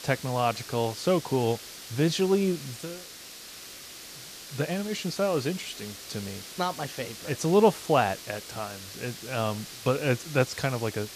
technological, so cool. Visually, the the animation style is interesting to me. It's not my favorite. It's a little flat at times, it, um, but it's, that's kind of like a,